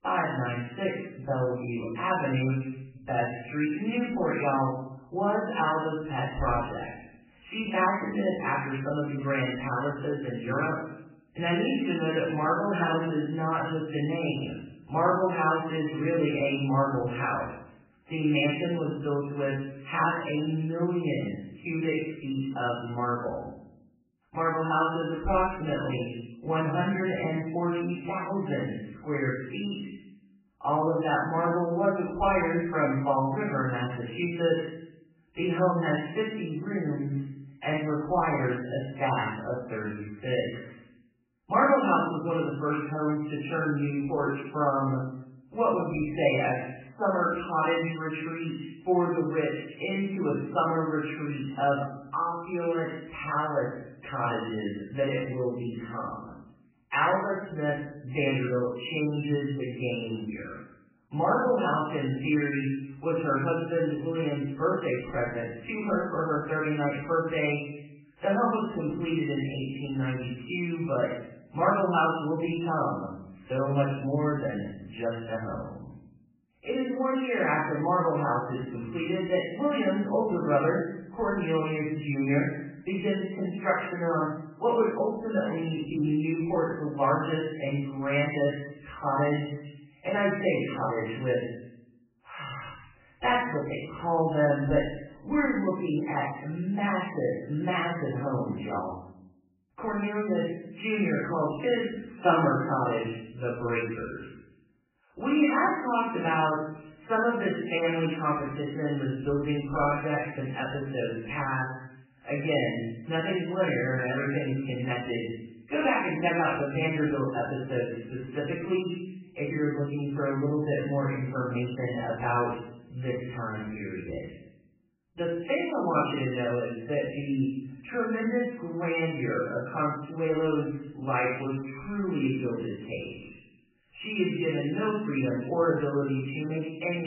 596 Bellevue Avenue, Best Street in Newport, y'all, was Alva's pet project. She fashioned it after some of the grand palaces in Europe. And I need you to know that Marble House is not just a name. Marble House is really a marble house. The mansion was built with half a million cubic feet of marble. Marble House is approximately 140,000 square feet. All of that marble was acquired from Fall River, Massachusetts. The home has 50 rooms and requires a staff of 36. Marble House was one of the first homes to turn Newport from, what would we say, a summer cottage retreat for the rich into a summer retreat of opulent palace cottages that it will become. Alva Smith Vanderbilt changes the game here. Marble House, in theory, was her husband William's birthday present to her for her 39th birthday. The home was completed in 1892, but Marble House will become so much more than just a home. It is one year after Marble House is completed that William's older brother, Cornelius Jr., begins construction on what would ultimately be Newport's largest and grandest cottage. And I say cottage with, that's what they call them, but we're looking at massive, massive homes, y'all. Cornelius Jr. calls his summer cottage the Breakers. We have talked about some of this family competition with building projects and episodes past. Again, nothing's linear and everything's connected. Go back and check out the Vanderbilt episode specifically if you're looking for a little bit more information about this time period. The thing I want you to know is that the Tremendous grandeur of Consuelo's life was truly a gilded cage. She is given no freedom or ability to make any